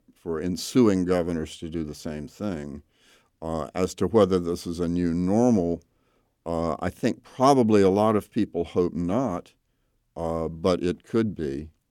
for ensuing governors to do the same thing. Uh, as to whether this is a new normal, uh, I think probably a lot of people hope not, uh, but it could be.